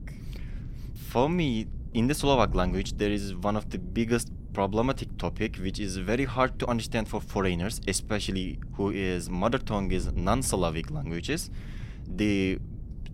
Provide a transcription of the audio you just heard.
For me, in the Slovak language, there is one of the biggest problematic topic which is very hard to understand for foreigners especially who is mother tongue is non-slavic languages the